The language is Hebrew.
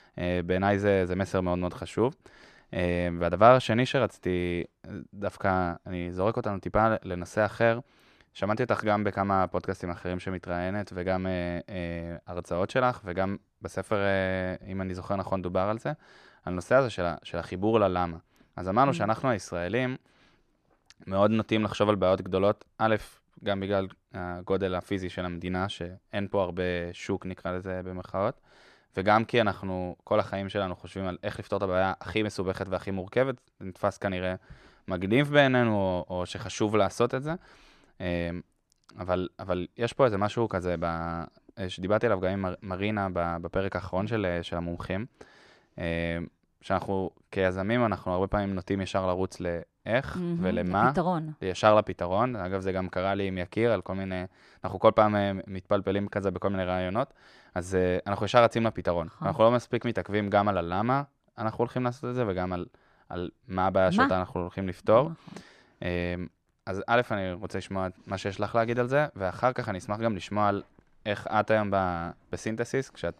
בעיניי זה, זה מסר מאוד מאוד חשוב. Uh, והדבר השני שרציתי, דווקא אני זורק אותנו טיפה לנושא אחר, שמעתי אותך גם בכמה פודקאסטים אחרים שמתראיינת, וגם uh, uh, הרצאות שלך, וגם בספר, uh, אם אני זוכר נכון, דובר על זה, על נושא הזה של, ה, של החיבור ללמה. אז אמרנו שאנחנו הישראלים מאוד נוטים לחשוב על בעיות גדולות. א', גם בגלל הגודל הפיזי של המדינה, שאין פה הרבה שוק, נקרא לזה במרכאות, וגם כי אנחנו, כל החיים שלנו חושבים על איך לפתור את הבעיה הכי מסובכת והכי מורכבת, זה נתפס כנראה מגניב בעינינו, או שחשוב לעשות את זה. אבל, אבל יש פה איזה משהו כזה, שדיברתי עליו גם עם מר, מרינה בפרק האחרון של, של המומחים, שאנחנו כיזמים, אנחנו הרבה פעמים נוטים ישר לרוץ ל... איך ולמה. לפתרון. ישר לפתרון. אגב, זה גם קרה לי עם יקיר, על כל מיני... אנחנו כל פעם מתפלפלים כזה בכל מיני רעיונות. אז אנחנו ישר רצים לפתרון. אנחנו לא מספיק מתעכבים גם על הלמה אנחנו הולכים לעשות את זה, וגם על מה הבעיה שאותה אנחנו הולכים לפתור. אז א', אני רוצה לשמוע את מה שיש לך להגיד על זה, ואחר כך אני אשמח גם לשמוע על איך את היום בסינתזיס, כשאת